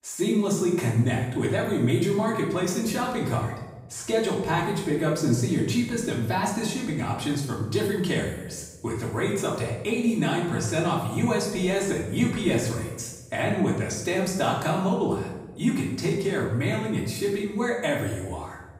seamlessly connect with every major marketplace and shopping cart. Schedule package pickups and see your cheapest and fastest shipping options from different carriers with rates up to 89% off USPS and UPS rates. And with the stamps.com mobile app, you can take care of mailing and shipping wherever you are.